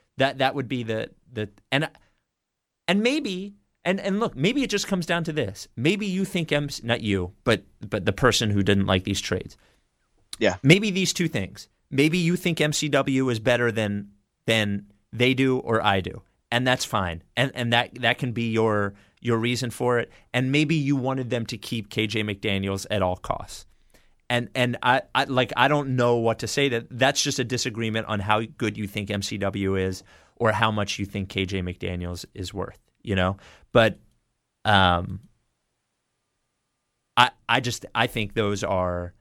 that, that would be the, the and and maybe and, and look, maybe it just comes down to this. Maybe you think MC, not you, but but the person who didn't like these trades. Yeah, maybe these two things. Maybe you think MCW is better than than they do or I do. And that's fine. And and that that can be your your reason for it, and maybe you wanted them to keep KJ McDaniel's at all costs, and and I, I like I don't know what to say that that's just a disagreement on how good you think MCW is or how much you think KJ McDaniel's is worth, you know. But um, I I just I think those are